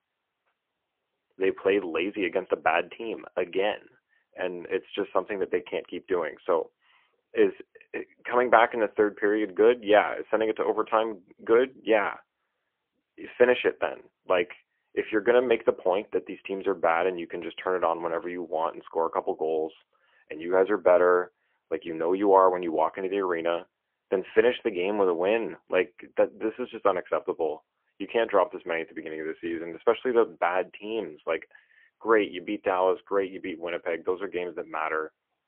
They played lazy against a bad team again. And it's just something that they can't keep doing. So, is coming back in the third period good? Yeah, sending it to overtime good? Yeah. Finish it then. Like if you're going to make the point that these teams are bad and you can just turn it on whenever you want and score a couple goals and you guys are better, like you know you are when you walk into the arena, then finish the game with a win. Like that this is just unacceptable. You can't drop this many at the beginning of the season, especially the bad teams. Like great, you beat Dallas, great, you beat Winnipeg. Those are games that matter,